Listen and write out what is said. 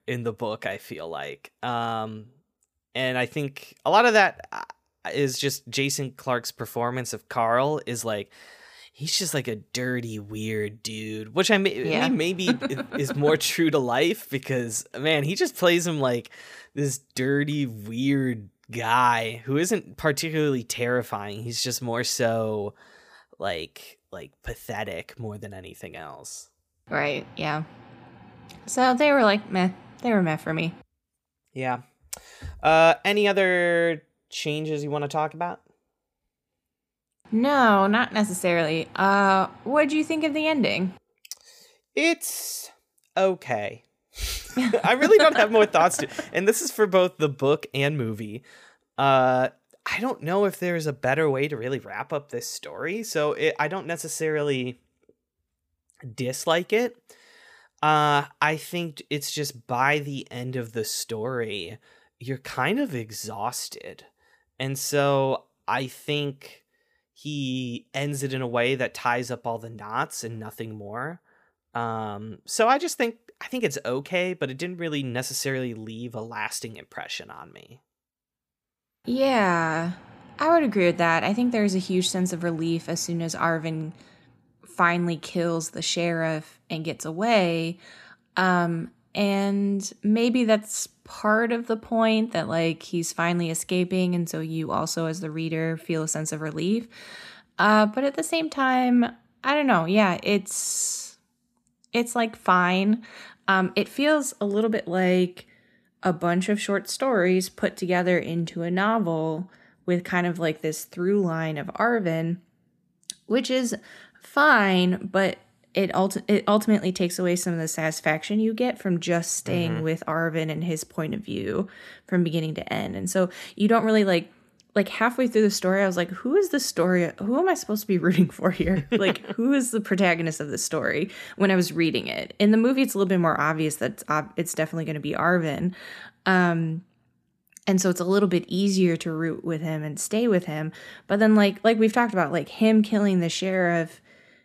in the book, I feel like. um and I think a lot of that. Uh, is just Jason Clark's performance of Carl is like, he's just like a dirty, weird dude, which I mean, may- yeah. maybe is more true to life because, man, he just plays him like this dirty, weird guy who isn't particularly terrifying. He's just more so like, like pathetic more than anything else. Right. Yeah. So they were like, meh. They were meh for me. Yeah. Uh Any other changes you want to talk about no not necessarily uh what do you think of the ending it's okay i really don't have more thoughts to and this is for both the book and movie uh i don't know if there's a better way to really wrap up this story so it, i don't necessarily dislike it uh i think it's just by the end of the story you're kind of exhausted and so i think he ends it in a way that ties up all the knots and nothing more um, so i just think i think it's okay but it didn't really necessarily leave a lasting impression on me. yeah i would agree with that i think there's a huge sense of relief as soon as arvin finally kills the sheriff and gets away um and maybe that's part of the point that like he's finally escaping and so you also as the reader feel a sense of relief uh, but at the same time i don't know yeah it's it's like fine um, it feels a little bit like a bunch of short stories put together into a novel with kind of like this through line of arvin which is fine but it, ult- it ultimately takes away some of the satisfaction you get from just staying mm-hmm. with Arvin and his point of view from beginning to end. And so you don't really like, like halfway through the story, I was like, who is the story? Who am I supposed to be rooting for here? like, who is the protagonist of the story when I was reading it? In the movie, it's a little bit more obvious that it's, ob- it's definitely going to be Arvin. Um, and so it's a little bit easier to root with him and stay with him. But then, like, like we've talked about, like him killing the sheriff